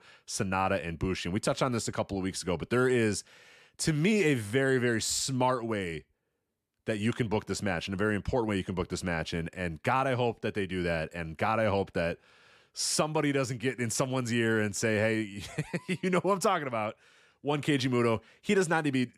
sanada and bushi we touched on this a couple of weeks ago but there is to me a very very smart way that you can book this match in a very important way. You can book this match and, and God, I hope that they do that. And God, I hope that somebody doesn't get in someone's ear and say, "Hey, you know what I'm talking about? One Muto, He does not need,